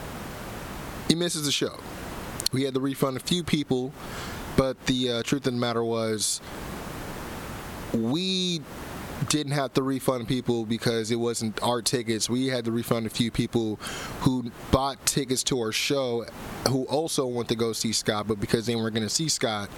he Misses the show. We had to refund a few people, but the uh, truth of the matter was, we didn't have to refund people because it wasn't our tickets. We had to refund a few people who bought tickets to our show who also wanted to go see Scott, but because they weren't going to see Scott,